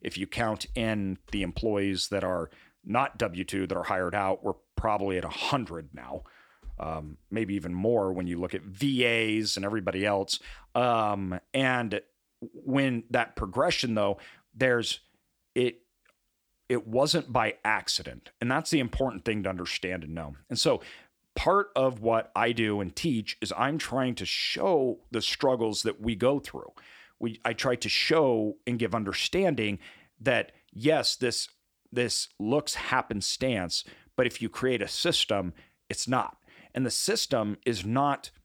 If you count in the employees that are not W two that are hired out, we're probably at a hundred now, um, maybe even more when you look at VAs and everybody else. Um, and when that progression though, there's it. It wasn't by accident, and that's the important thing to understand and know. And so, part of what I do and teach is I'm trying to show the struggles that we go through. We I try to show and give understanding that yes, this this looks happenstance, but if you create a system, it's not. And the system is not